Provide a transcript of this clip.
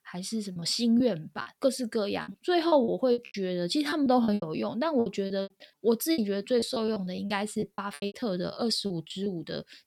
还是什么心愿版，各式各样。最后我会觉得，其实他们都很有用。但我觉得我自己觉得最受用的应该是巴菲特的“二十五之五”的